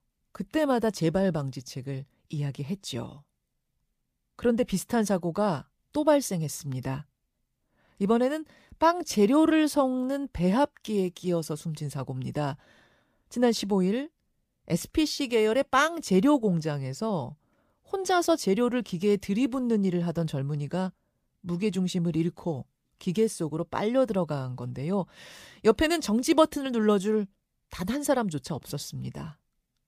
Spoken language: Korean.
그때마다 재발방지책을 이야기했죠. 그런데 비슷한 사고가 또 발생했습니다. 이번에는 빵 재료를 섞는 배합기에 끼어서 숨진 사고입니다. 지난 15일, SPC 계열의 빵 재료 공장에서 혼자서 재료를 기계에 들이붓는 일을 하던 젊은이가 무게중심을 잃고 기계 속으로 빨려 들어간 건데요. 옆에는 정지 버튼을 눌러줄 단한 사람조차 없었습니다.